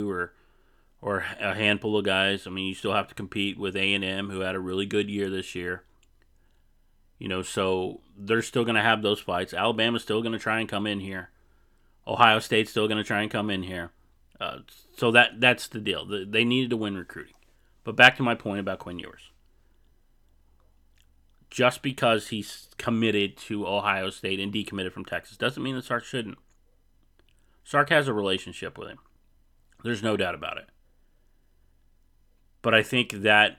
or, or a handful of guys i mean you still have to compete with a&m who had a really good year this year you know so they're still going to have those fights. Alabama's still going to try and come in here. Ohio State's still going to try and come in here. Uh, so that that's the deal. The, they needed to win recruiting. But back to my point about Quinn Ewers. Just because he's committed to Ohio State and decommitted from Texas doesn't mean that Sark shouldn't. Sark has a relationship with him. There's no doubt about it. But I think that